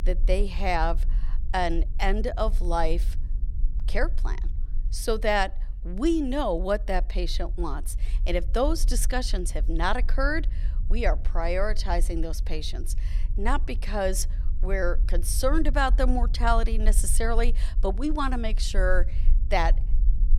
that they have an end-of-life care plan so that we know what that patient wants and if those discussions have not occurred we are prioritizing those patients not because we're concerned about the mortality necessarily, but we want to make sure that